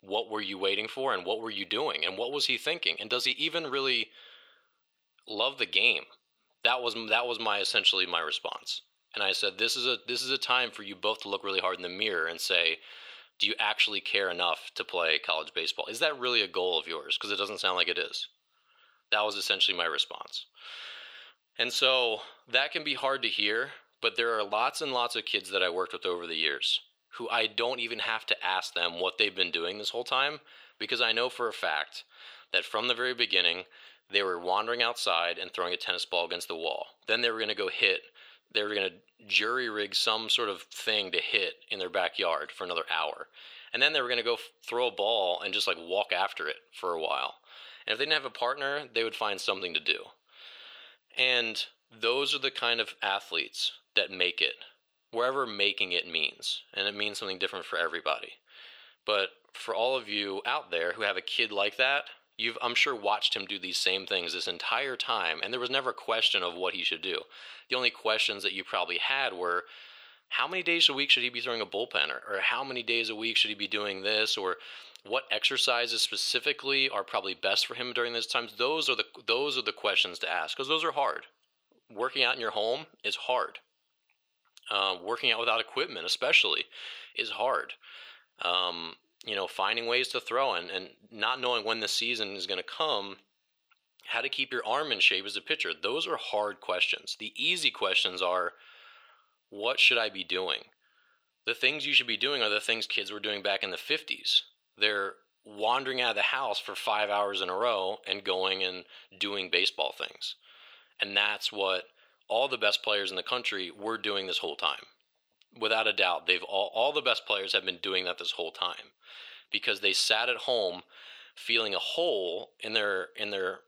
what were you waiting for and what were you doing and what was he thinking and does he even really love the game that was that was my essentially my response and i said this is a this is a time for you both to look really hard in the mirror and say do you actually care enough to play college baseball is that really a goal of yours because it doesn't sound like it is that was essentially my response and so that can be hard to hear but there are lots and lots of kids that i worked with over the years who I don't even have to ask them what they've been doing this whole time, because I know for a fact that from the very beginning, they were wandering outside and throwing a tennis ball against the wall. Then they were going to go hit, they were going to jury rig some sort of thing to hit in their backyard for another hour. And then they were going to go f- throw a ball and just like walk after it for a while. And if they didn't have a partner, they would find something to do. And those are the kind of athletes that make it. Wherever making it means. And it means something different for everybody. But for all of you out there who have a kid like that, you've I'm sure watched him do these same things this entire time. And there was never a question of what he should do. The only questions that you probably had were, how many days a week should he be throwing a bullpen, or how many days a week should he be doing this, or what exercises specifically are probably best for him during those times? Those are the those are the questions to ask, because those are hard. Working out in your home is hard. Uh, working out without equipment, especially, is hard. Um, you know, finding ways to throw and, and not knowing when the season is going to come, how to keep your arm in shape as a pitcher. Those are hard questions. The easy questions are what should I be doing? The things you should be doing are the things kids were doing back in the 50s. They're wandering out of the house for five hours in a row and going and doing baseball things. And that's what all the best players in the country were doing this whole time without a doubt they've all all the best players have been doing that this whole time because they sat at home feeling a hole in their in their